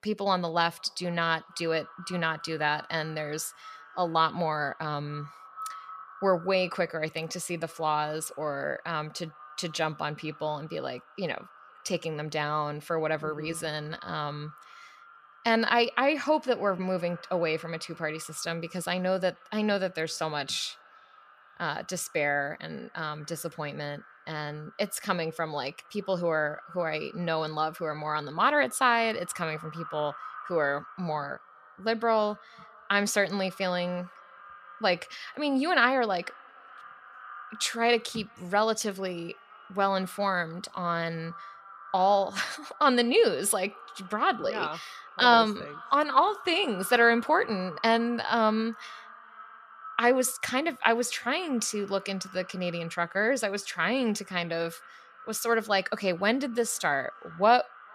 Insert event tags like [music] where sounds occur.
people on the left do not do it do not do that and there's a lot more um, we're way quicker, I think, to see the flaws or um, to to jump on people and be like, you know, taking them down for whatever mm-hmm. reason. Um, and I I hope that we're moving away from a two party system because I know that I know that there's so much uh, despair and um, disappointment, and it's coming from like people who are who I know and love who are more on the moderate side. It's coming from people who are more liberal. I'm certainly feeling like i mean you and i are like try to keep relatively well informed on all [laughs] on the news like broadly yeah, um on all things that are important and um i was kind of i was trying to look into the canadian truckers i was trying to kind of was sort of like okay when did this start what